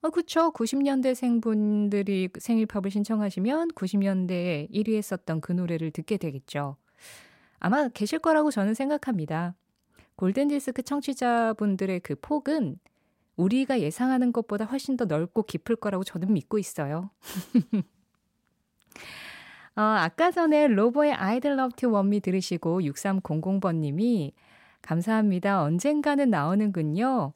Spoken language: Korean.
어, 그쵸. 90년대 생분들이 생일팝을 신청하시면 90년대에 1위 했었던 그 노래를 듣게 되겠죠. 아마 계실 거라고 저는 생각합니다. 골든디스크 청취자분들의 그 폭은 우리가 예상하는 것보다 훨씬 더 넓고 깊을 거라고 저는 믿고 있어요. 어, 아, 까 전에 로보의 아이들 러브트 원미 들으시고 6300번 님이 감사합니다. 언젠가는 나오는군요.